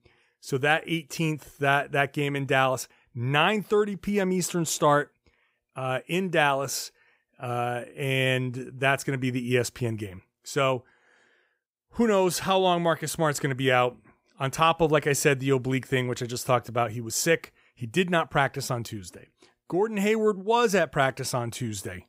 So that eighteenth, that that game in Dallas, nine thirty p.m. Eastern start, uh, in Dallas. Uh, and that's going to be the ESPN game. So who knows how long Marcus Smart's going to be out. On top of, like I said, the oblique thing, which I just talked about, he was sick. He did not practice on Tuesday. Gordon Hayward was at practice on Tuesday.